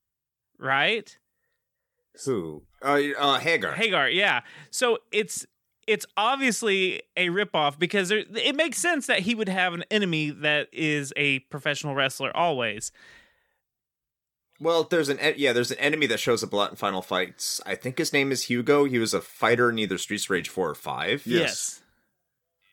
right? Who? Uh, uh, Hagar. Hagar. Yeah. So it's it's obviously a ripoff because there, it makes sense that he would have an enemy that is a professional wrestler always. Well, there's an yeah, there's an enemy that shows up a lot in Final Fights. I think his name is Hugo. He was a fighter in either Streets of Rage Four or Five. Yes. yes,